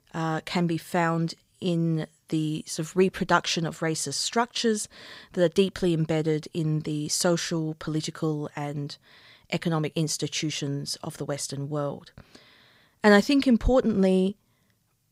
can be found in the sort of reproduction of racist structures that are deeply embedded in the social, political and Economic institutions of the Western world. And I think importantly,